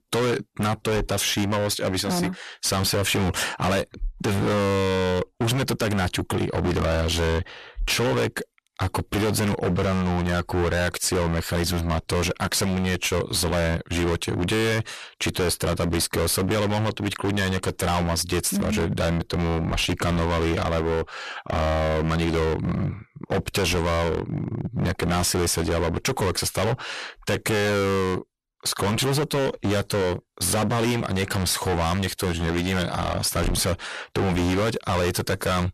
to je, na to je tá všímavosť, aby som ano. si sám sa všimol. Ale dv, mm. uh, už sme to tak naťukli obidvaja, že človek ako prirodzenú obrannú nejakú reakciu mechanizmus má to, že ak sa mu niečo zlé v živote udeje, či to je strata blízkej osoby, ale mohla to byť kľudne aj nejaká trauma z detstva, mm. že dajme tomu ma šikanovali alebo uh, ma nikto obťažoval, nejaké násilie sa dialo alebo čokoľvek sa stalo, tak e, skončilo sa to, ja to zabalím a niekam schovám, nech to už nevidíme a snažím sa tomu vyhýbať, ale je to taká,